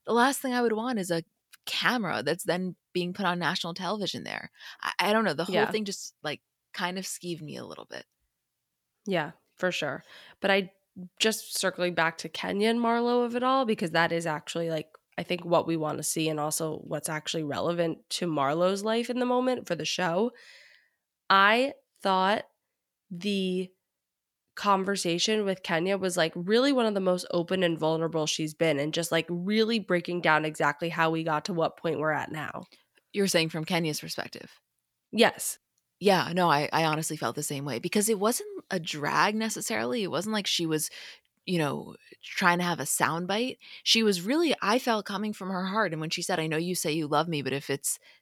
the last thing i would want is a camera that's then being put on national television there. I, I don't know. The whole yeah. thing just like kind of skeeved me a little bit. Yeah, for sure. But I just circling back to kenya and Marlowe of it all, because that is actually like I think what we want to see and also what's actually relevant to Marlowe's life in the moment for the show. I thought the Conversation with Kenya was like really one of the most open and vulnerable she's been and just like really breaking down exactly how we got to what point we're at now. You're saying from Kenya's perspective. Yes. Yeah, no, I I honestly felt the same way because it wasn't a drag necessarily. It wasn't like she was, you know, trying to have a sound bite. She was really, I felt coming from her heart, and when she said, I know you say you love me, but if it's